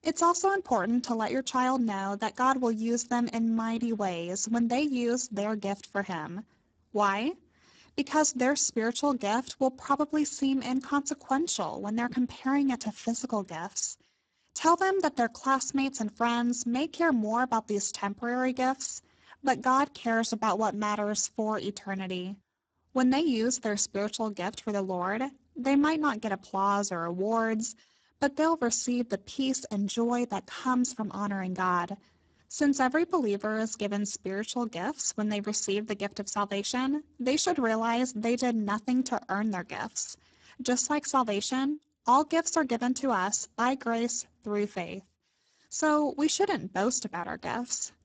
It's also important to let your child know that God will use them in mighty ways when they use their gift for Him. Why? Because their spiritual gift will probably seem inconsequential when they're comparing it to physical gifts. Tell them that their classmates and friends may care more about these temporary gifts, but God cares about what matters for eternity. When they use their spiritual gift for the Lord, they might not get applause or awards. But they'll receive the peace and joy that comes from honoring God. Since every believer is given spiritual gifts when they receive the gift of salvation, they should realize they did nothing to earn their gifts. Just like salvation, all gifts are given to us by grace through faith. So we shouldn't boast about our gifts,